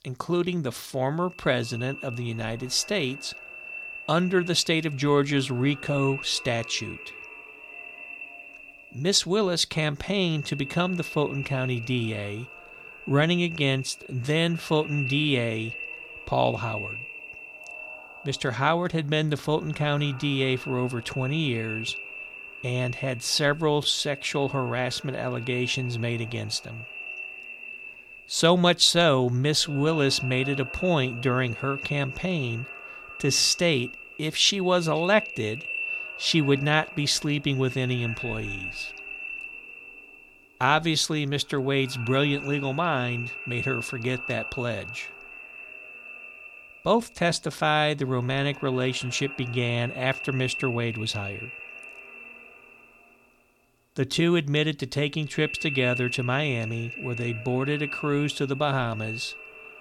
including the former president of the United States under the state of Georgia's RiCO statute. Miss Willis campaigned to become the Fulton County DA running against then Fulton DA Paul Howard. Mr. Howard had been the Fulton County DA for over 20 years and had several sexual harassment allegations made against him. So much so, Miss Willis made it a point during her campaign to state if she was elected, she would not be sleeping with any employees. Obviously, Mr. Wade's brilliant legal mind made her forget that pledge. Both testified the romantic relationship began after Mr. Wade was hired. The two admitted to taking trips together to Miami, where they boarded a cruise to the Bahamas.